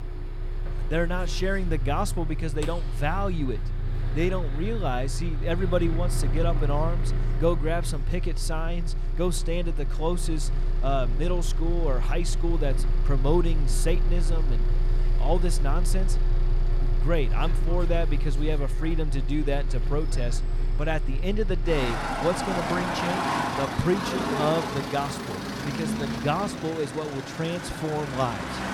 They're not sharing the gospel because they don't value it. They don't realize, see, everybody wants to get up in arms, go grab some picket signs, go stand at the closest uh, middle school or high school that's promoting Satanism and all this nonsense. Great. I'm for that because we have a freedom to do that and to protest. But at the end of the day, what's going to bring change? The preaching of the gospel, because the gospel is what will transform lives.